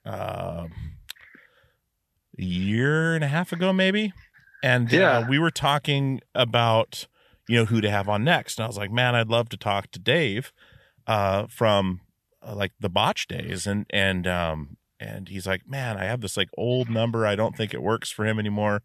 a year and a half ago, maybe, and yeah, uh, we were talking about you know who to have on next, and I was like, man, I'd love to talk to Dave. Uh, from uh, like the botch days, and and um, and he's like, Man, I have this like old number, I don't think it works for him anymore.